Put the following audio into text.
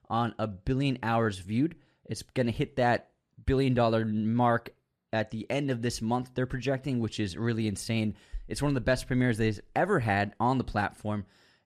on a billion hours viewed. It's going to hit that Billion dollar mark at the end of this month, they're projecting, which is really insane. It's one of the best premieres they've ever had on the platform,